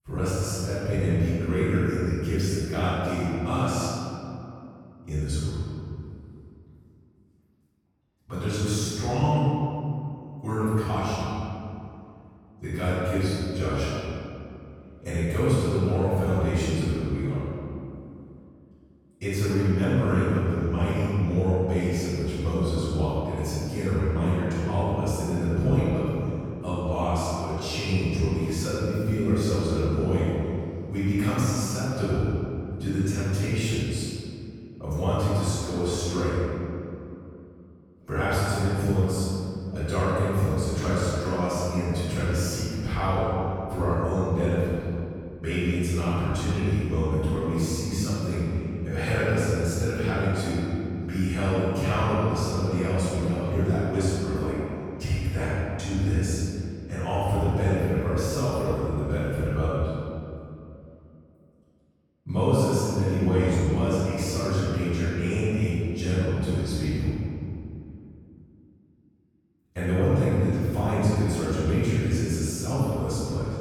for us to step in and be greater in the gifts that God gave us in this world. But there's a strong word of caution that God gives Joshua. And it goes to the moral foundations of who we are. It's a remembering of the mighty moral base on which Moses walked, and it's again a reminder to all of us that in the point of a loss of a change where we suddenly feel ourselves in a void we become susceptible to the temptations of wanting to go astray perhaps it's an influence a dark influence that tries to draw us in to trying to seek power for our own benefit maybe it's an opportunity moment where we see something ahead of us and instead of having to be held accountable to somebody else we now hear that whisper of like take that do this and all for the benefit of ourself rather than the benefit of others moses in many ways was a sergeant major and a general to his people and the one thing that defines a good sergeant major is it's a selfless place